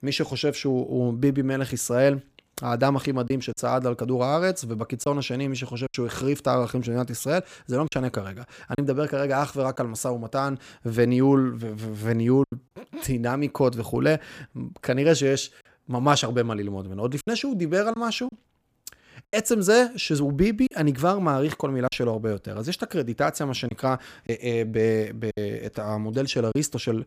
מי שחושב שהוא ביבי מלך ישראל, האדם הכי מדהים שצעד על כדור הארץ, ובקיצון השני מי שחושב שהוא החריף את הערכים של מדינת ישראל, זה לא משנה כרגע. אני מדבר כרגע אך ורק על משא ומתן וניהול, ו- ו- ו- וניהול תהידה וכולי. כנראה שיש... ממש הרבה מה ללמוד ממנו. עוד לפני שהוא דיבר על משהו, עצם זה שהוא ביבי, אני כבר מעריך כל מילה שלו הרבה יותר. אז יש את הקרדיטציה, מה שנקרא, אה, אה, ב, ב, את המודל של אריסטו של